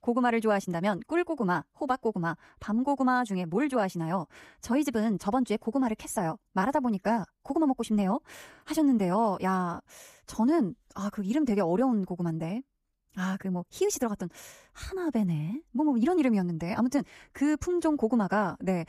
고구마를 좋아하신다면 꿀고구마, 호박고구마, 밤고구마 중에 뭘 좋아하시나요? 저희 집은 저번주에 고구마를 캤어요. 말하다 보니까 고구마 먹고 싶네요? 하셨는데요. 야, 저는, 아, 그 이름 되게 어려운 고구마인데. 아, 그, 뭐, 희읗이 들어갔던, 하나베네 뭐, 뭐, 뭐, 이런 이름이었는데. 아무튼, 그 품종 고구마가, 네.